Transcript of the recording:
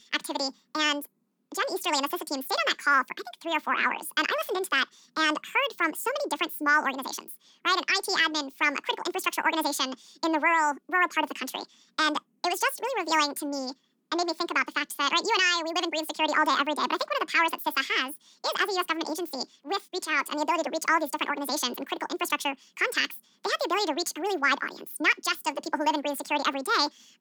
activity. And Jen Easterly and the CISA team stayed on that call for I think three or four hours. And I listened into that and heard from so many different small organizations, right? An IT admin from a critical infrastructure organization in the rural, rural part of the country. And it was just really revealing to me and made me think about the fact that, right, you and I, we live and breathe security all day, every day. But I think one of the powers that CISA has is as a US government agency with reach out and the ability to reach all of these different organizations and critical infrastructure contacts, they have the ability to reach a really wide audience, not just of the people who live and breathe security every day